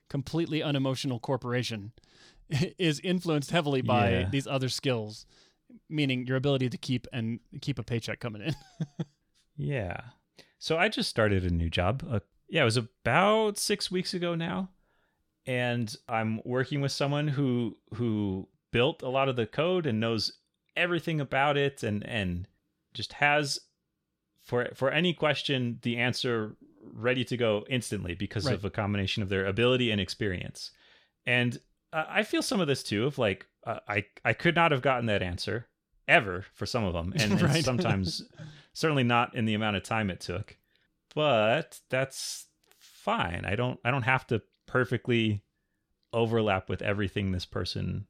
completely unemotional corporation is influenced heavily by yeah. these other skills meaning your ability to keep and keep a paycheck coming in. yeah. So I just started a new job. Uh, yeah, it was about 6 weeks ago now and I'm working with someone who who built a lot of the code and knows everything about it and and just has for for any question the answer ready to go instantly because right. of a combination of their ability and experience and uh, i feel some of this too of like uh, i i could not have gotten that answer ever for some of them and, and sometimes certainly not in the amount of time it took but that's fine i don't i don't have to perfectly overlap with everything this person